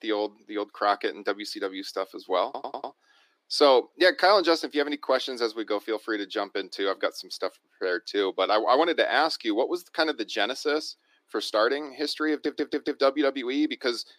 the old the old Crockett and WCW stuff as well. So yeah, Kyle and Justin, if you have any questions as we go, feel free to jump in, too. I've got some stuff prepared too. But I, I wanted to ask you, what was kind of the genesis for starting history of WWE because